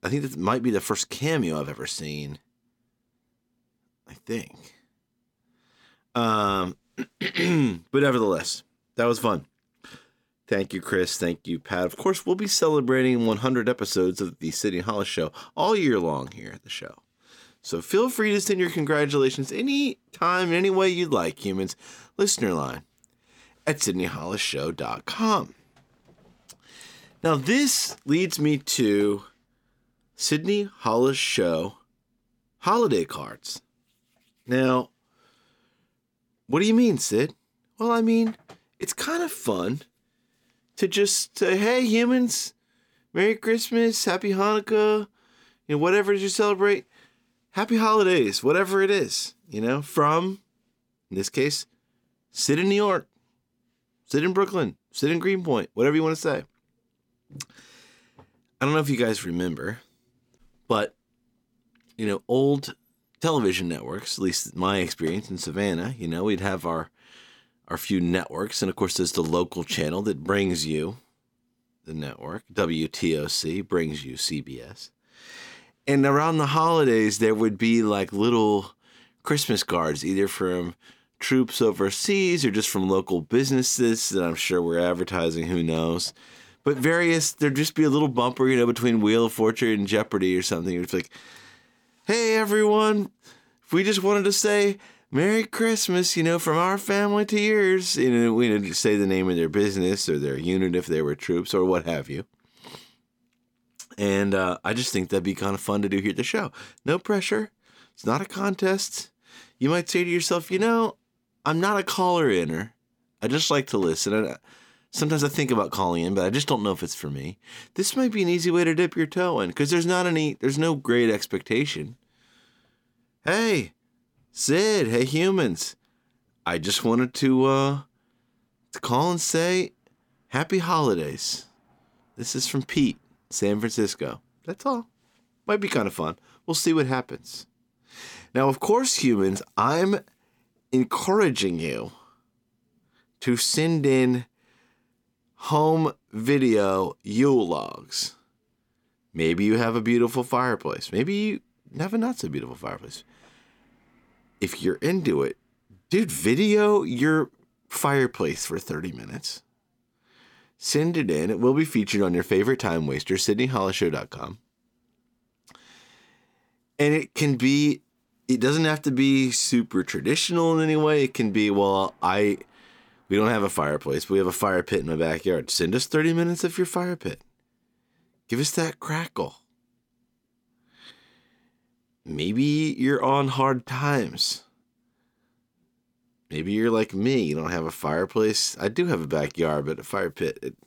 I think this might be the first cameo I've ever seen. I think, um, but nevertheless, that was fun. Thank you, Chris. Thank you, Pat. Of course, we'll be celebrating 100 episodes of the Sydney Hollis Show all year long here at the show. So feel free to send your congratulations any time, any way you'd like. Humans, listener line at SydneyHollisShow.com. Now this leads me to. Sydney Hollis show, holiday cards. Now, what do you mean, Sid? Well, I mean, it's kind of fun to just say, "Hey, humans, Merry Christmas, Happy Hanukkah, and you know, whatever you celebrate, Happy Holidays, whatever it is, you know." From, in this case, Sid in New York, Sid in Brooklyn, Sid in Greenpoint, whatever you want to say. I don't know if you guys remember. But, you know, old television networks, at least in my experience in Savannah, you know, we'd have our our few networks, and of course there's the local channel that brings you the network. WTOC brings you CBS. And around the holidays there would be like little Christmas cards, either from troops overseas or just from local businesses that I'm sure we're advertising, who knows? But various, there'd just be a little bumper, you know, between Wheel of Fortune and Jeopardy, or something. It's like, "Hey, everyone, if we just wanted to say Merry Christmas, you know, from our family to yours, you know, we'd say the name of their business or their unit if they were troops or what have you." And uh, I just think that'd be kind of fun to do here at the show. No pressure. It's not a contest. You might say to yourself, "You know, I'm not a caller iner. I just like to listen." And I, sometimes i think about calling in but i just don't know if it's for me this might be an easy way to dip your toe in because there's not any there's no great expectation hey sid hey humans i just wanted to uh to call and say happy holidays this is from pete san francisco that's all might be kind of fun we'll see what happens now of course humans i'm encouraging you to send in Home video yule logs. Maybe you have a beautiful fireplace. Maybe you have a not so beautiful fireplace. If you're into it, dude, video your fireplace for 30 minutes. Send it in. It will be featured on your favorite time waster, SydneyHollishow.com. And it can be. It doesn't have to be super traditional in any way. It can be. Well, I. We don't have a fireplace. But we have a fire pit in the backyard. Send us 30 minutes of your fire pit. Give us that crackle. Maybe you're on hard times. Maybe you're like me. You don't have a fireplace. I do have a backyard, but a fire pit. It...